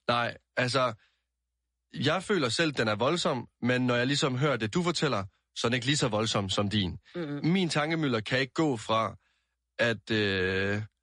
Nej, altså, jeg føler selv, at den er voldsom, men når jeg ligesom hører det, du fortæller, så er den ikke lige så voldsom som din. Mm-hmm. Min tankemøller kan ikke gå fra, at, øh,